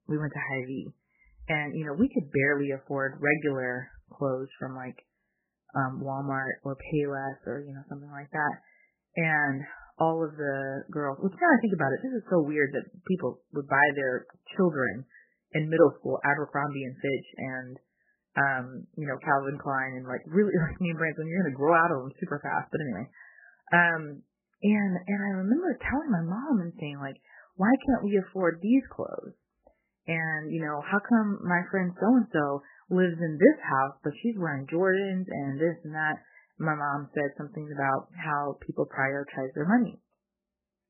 we went to Hy-Vee and you know we could barely afford regular clothes from like um Walmart or Payless or you know something like that and all of the girls which now I think about it this is so weird that people would buy their children in middle school Abercrombie and Fitch and um you know Calvin Klein and like really like name brands when you're going to grow out of them super fast but anyway um and and I remember telling my mom and saying like why can't we afford these clothes and you know how come my friend so and so lives in this house but she's wearing Jordans and this and that my mom said something about how people prioritize their money.